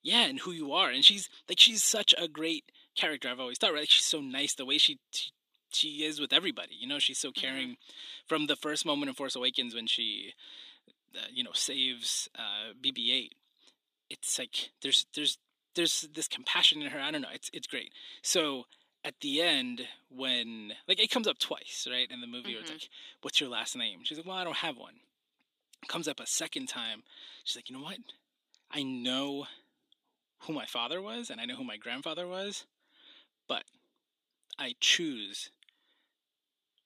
Yeah, and who you are. And she's like, she's such a great character. I've always thought, right. she's so nice. The way she. she she is with everybody, you know. She's so caring. Mm-hmm. From the first moment in Force Awakens when she, uh, you know, saves uh, BB-8, it's like there's there's there's this compassion in her. I don't know. It's it's great. So at the end, when like it comes up twice, right in the movie, mm-hmm. where it's like, "What's your last name?" She's like, "Well, I don't have one." Comes up a second time. She's like, "You know what? I know who my father was, and I know who my grandfather was, but I choose."